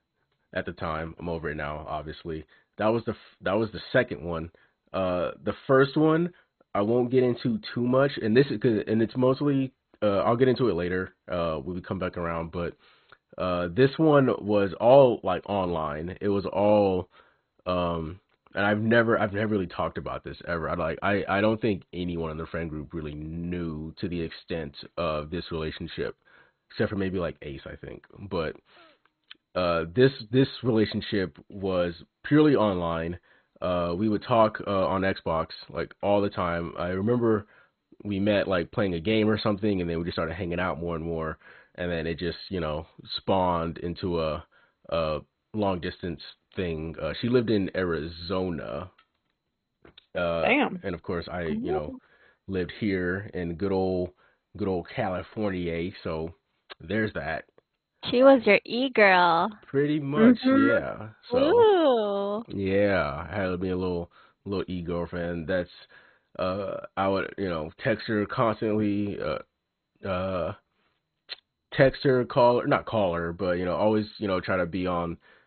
at the time I'm over it now obviously that was the f- that was the second one uh the first one I won't get into too much and this is cause, and it's mostly uh, I'll get into it later. Uh when we come back around. But uh this one was all like online. It was all um and I've never I've never really talked about this ever. I'd like I, I don't think anyone in the friend group really knew to the extent of this relationship. Except for maybe like Ace, I think. But uh this this relationship was purely online. Uh we would talk uh, on Xbox like all the time. I remember we met like playing a game or something, and then we just started hanging out more and more, and then it just you know spawned into a a long distance thing. Uh, she lived in Arizona, uh, damn, and of course I mm-hmm. you know lived here in good old good old California. So there's that. She was your e girl, pretty much, mm-hmm. yeah. So Ooh. yeah, I had to be a little little e girlfriend. That's uh I would you know text her constantly uh uh text her call her not call her, but you know always you know try to be on